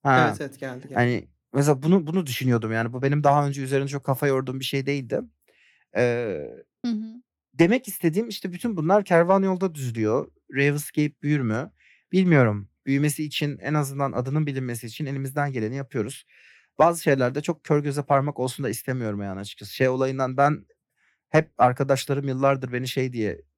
Ha, evet, evet, geldi geldi. Yani, mesela bunu bunu düşünüyordum yani bu benim daha önce üzerine çok kafa yorduğum bir şey değildi. Ee, demek istediğim işte bütün bunlar kervan yolda düzülüyor. Ravenscape büyür mü? Bilmiyorum. Büyümesi için en azından adının bilinmesi için elimizden geleni yapıyoruz. Bazı şeylerde çok kör göze parmak olsun da istemiyorum yani açıkçası. Şey olayından ben hep arkadaşlarım yıllardır beni şey diye